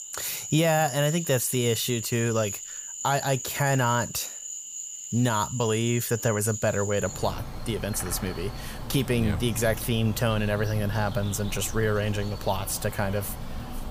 yeah and i think that's the issue too like i i cannot not believe that there was a better way to plot the events of this movie keeping yeah. the exact theme tone and everything that happens and just rearranging the plots to kind of